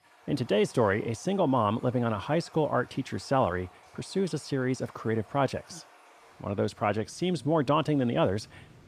In today's story, a single mom living on a high school art teacher's salary pursues a series of creative projects. One of those projects seems more daunting than the others,